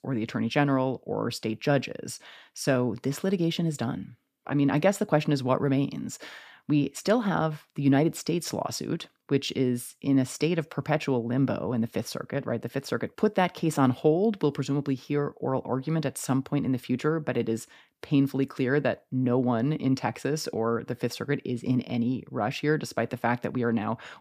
or the attorney general or state judges. so this litigation is done. i mean, i guess the question is what remains. we still have the united states lawsuit, which is in a state of perpetual limbo in the fifth circuit, right? the fifth circuit put that case on hold. we'll presumably hear oral argument at some point in the future, but it is, painfully clear that no one in Texas or the 5th circuit is in any rush here despite the fact that we are now